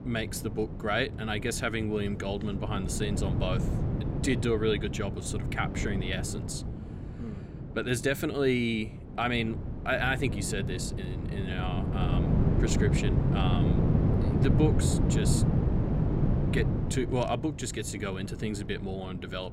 makes the book great and i guess having william goldman behind the scenes on both did do a really good job of sort of capturing the essence mm. but there's definitely i mean I, I think you said this in in our um prescription um the, the books just Get to well, a book just gets to go into things a bit more and